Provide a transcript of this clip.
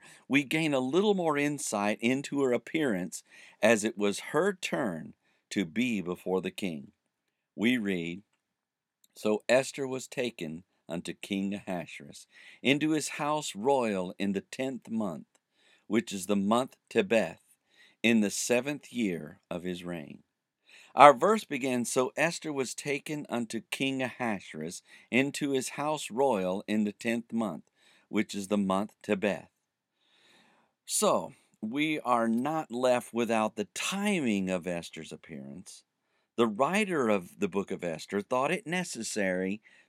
we gain a little more insight into her appearance as it was her turn to be before the king. We read, so Esther was taken unto king Ahasuerus into his house royal in the 10th month which is the month Tebeth in the 7th year of his reign. Our verse begins so Esther was taken unto king Ahasuerus into his house royal in the 10th month which is the month Tebeth. So we are not left without the timing of Esther's appearance. The writer of the book of Esther thought it necessary